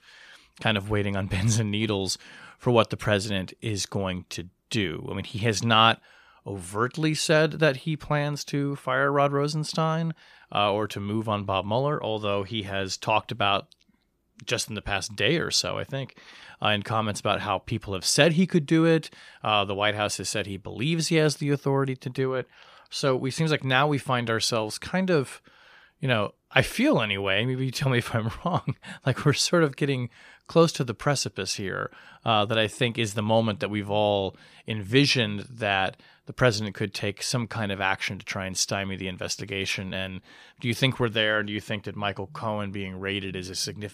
kind of waiting on pins and needles for what the president is going to do. I mean, he has not. Overtly said that he plans to fire Rod Rosenstein uh, or to move on Bob Mueller, although he has talked about just in the past day or so, I think, uh, in comments about how people have said he could do it. Uh, the White House has said he believes he has the authority to do it. So we, it seems like now we find ourselves kind of, you know, I feel anyway, maybe you tell me if I'm wrong, like we're sort of getting close to the precipice here uh, that I think is the moment that we've all envisioned that. The president could take some kind of action to try and stymie the investigation. And do you think we're there? Do you think that Michael Cohen being raided is a